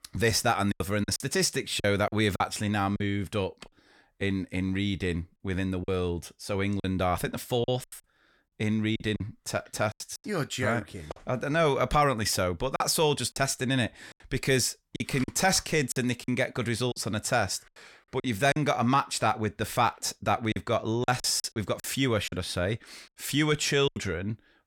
this, that, and the other. And the statistics show that we have actually now moved up in, in reading within the world. So England are, I think, the fourth... In reading te- tests, you're joking. I, I don't know. Apparently so, but that's all just testing, isn't it? Because you can test kids and they can get good results on a test, but you've then got to match that with the fact that we've got less, we've got fewer, should I say, fewer children